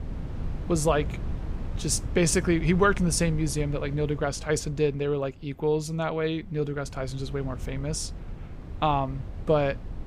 was like just basically he worked in the same museum that like Neil deGrasse Tyson did, and they were like equals in that way. Neil deGrasse Tyson's just way more famous. Um, but